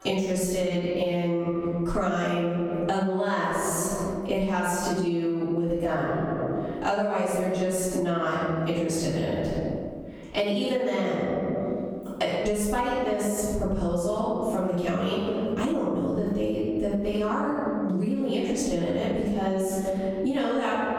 interested in crime unless it has to do with a gun otherwise they're just not interested in it and even then despite this proposal from the county i don't know that they that they are really interested in it because you know that